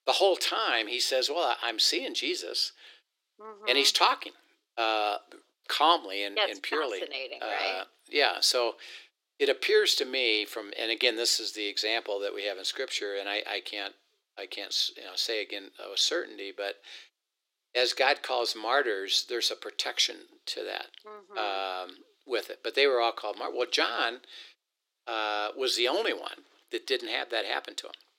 the whole time he says, "Well, I'm seeing Jesus," mm-hmm. and he's talking uh, calmly and, yeah, and purely. Fascinating, uh, right? Yeah. So it appears to me from and again, this is the example that we have in scripture, and I, I can't I can't you know say again with certainty, but as God calls martyrs, there's a protection to that mm-hmm. um, with it, but they were all called martyrs. Well, John uh, was the only one that didn't have that happen to him,